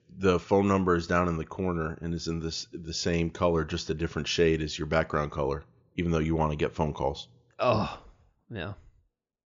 the phone number is down in the corner and is in this the same color just a different shade as your background color even though you want to get phone calls oh yeah